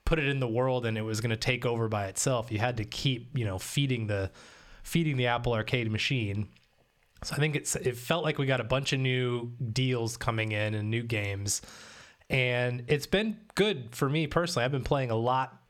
put it in the world and it was going to take over by itself. You had to keep, you know, feeding the feeding the Apple Arcade machine. So I think it's it felt like we got a bunch of new deals coming in and new games. And it's been good for me personally. I've been playing a lot